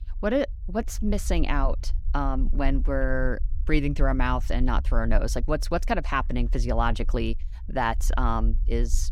What is, what's missing out um, when we're breathing through our mouth and not through our nose? Like, what's what's kind of happening physiologically that um, is,